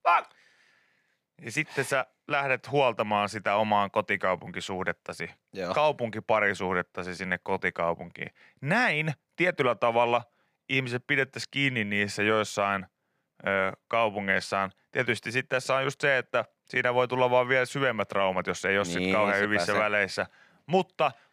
Ja sitten sä lähdet huoltamaan sitä omaa kotikaupunkisuhdettasi, Joo. kaupunkiparisuhdettasi sinne kotikaupunkiin. Näin tietyllä tavalla ihmiset pidettäisiin kiinni niissä joissain ö, kaupungeissaan. Tietysti sitten tässä on just se, että siinä voi tulla vaan vielä syvemmät traumat, jos ei ole niin, sitten kauhean se hyvissä pääsee. väleissä mutta